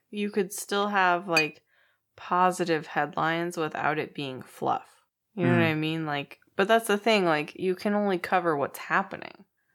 you could still have like positive headlines without it being fluff. You know mm. what I mean? Like, but that's the thing, like you can only cover what's happening.